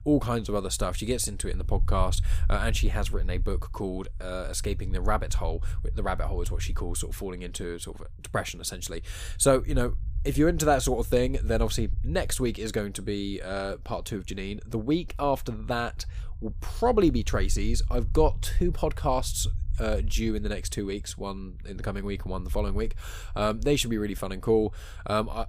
all kinds of other stuff. She gets into it in the podcast, uh, and she has written a book called. Uh, escaping the rabbit hole the rabbit hole is what she calls sort of falling into sort of depression essentially so you know if you're into that sort of thing then obviously next week is going to be uh part two of janine the week after that will probably be tracy's i've got two podcasts uh due in the next two weeks one in the coming week and one the following week um they should be really fun and cool um I-